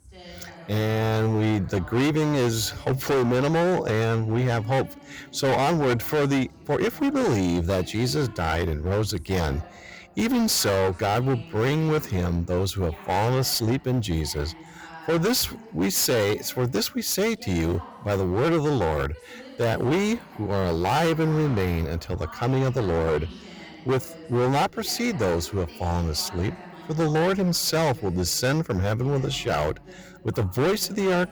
and we the grieving is hopefully minimal, and we have hope. So onward for the for if we believe that Jesus died and rose again. Even so, God will bring with Him those who have fallen asleep in Jesus. For this we say, for this we say to you by the word of the Lord, that we who are alive and remain until the coming of the Lord, with, will not precede those who have fallen asleep. For the Lord Himself will descend from heaven with a shout, with the voice of the